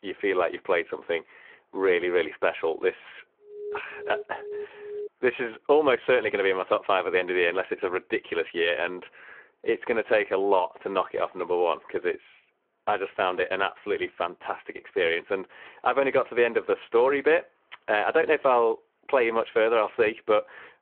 you feel like you've played something really, really special. This... Uh, this is almost certainly going to be in my top five at the end of the year, unless it's a ridiculous year, and it's going to take a lot to knock it off number one because it's, I just found it an absolutely fantastic experience, and I've only got to the end of the story bit. Uh, I don't know if I'll play you much further. I'll see, but